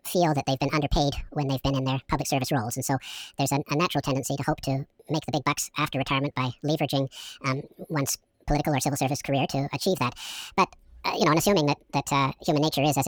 feel that they've been underpaid when they've been in their public service roles and so there's a, a natural tendency to hope to make the big bucks after retirement by leveraging um, one's political or civil service career to achieve that but uh, you know and assuming that that uh, human nature is as